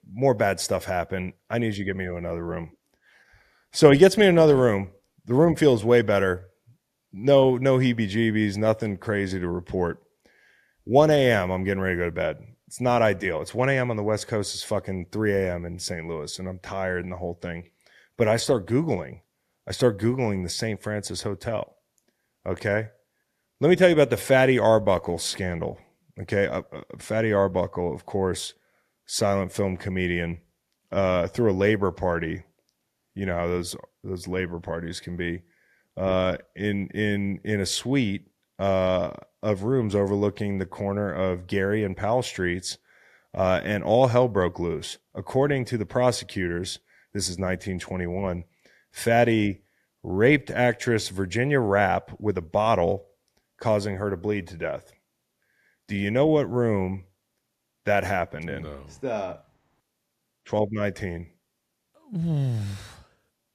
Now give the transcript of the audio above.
more bad stuff happened. I need you to get me to another room. So he gets me to another room. The room feels way better. No, no heebie jeebies, nothing crazy to report. 1 a.m. I'm getting ready to go to bed. It's not ideal. It's 1 a.m. on the West Coast. It's fucking 3 a.m. in St. Louis, and I'm tired and the whole thing. But I start Googling. I start Googling the St. Francis Hotel. Okay. Let me tell you about the Fatty Arbuckle scandal. Okay. Fatty Arbuckle, of course, silent film comedian, uh, through a labor party. You know how those, those labor parties can be uh in in in a suite uh of rooms overlooking the corner of Gary and Powell Streets uh and all hell broke loose. According to the prosecutors, this is nineteen twenty one, Fatty raped actress Virginia Rapp with a bottle causing her to bleed to death. Do you know what room that happened in? No. Stop. 1219.